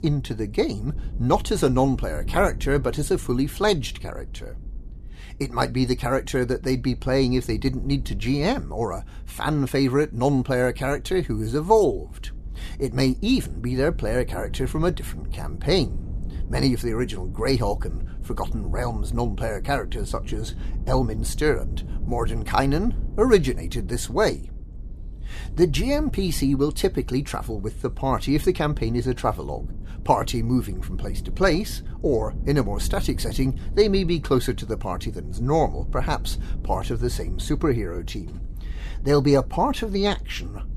into the game, not as a non-player character, but as a fully fledged character. It might be the character that they'd be playing if they didn't need to GM, or a fan favourite non-player character who has evolved. It may even be their player character from a different campaign. Many of the original Greyhawk and Forgotten Realms non player characters, such as Elminster and Mordenkainen, originated this way. The GMPC will typically travel with the party if the campaign is a travelogue, party moving from place to place, or, in a more static setting, they may be closer to the party than is normal, perhaps part of the same superhero team. They'll be a part of the action